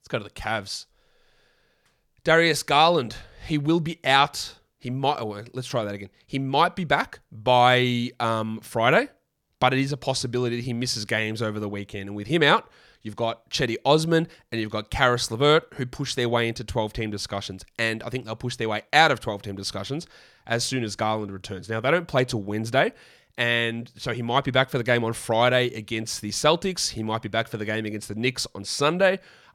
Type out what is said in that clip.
go to the Cavs. Darius Garland, he will be out. He might, oh, wait, let's try that again. He might be back by um, Friday, but it is a possibility that he misses games over the weekend. And with him out, You've got Chetty Osman, and you've got Karis Levert, who push their way into 12-team discussions. And I think they'll push their way out of 12-team discussions as soon as Garland returns. Now, they don't play till Wednesday, and so he might be back for the game on Friday against the Celtics. He might be back for the game against the Knicks on Sunday.